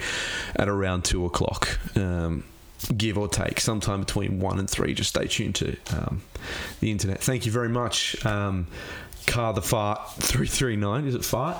at around two o'clock. Um. Give or take, sometime between one and three. Just stay tuned to um, the internet. Thank you very much, um, Car the Fart three three nine. Is it Fart?